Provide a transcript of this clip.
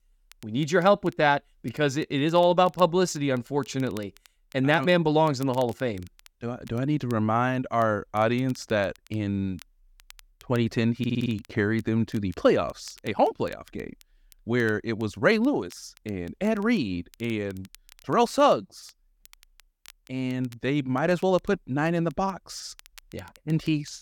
we need your help with that because it is all about publicity, unfortunately. And that man belongs in the Hall of Fame. Do I, do I need to remind our audience that in 2010, he carried them to the playoffs, a home playoff game, where it was Ray Lewis and Ed Reed and Terrell Suggs and they might as well have put nine in the box yeah and he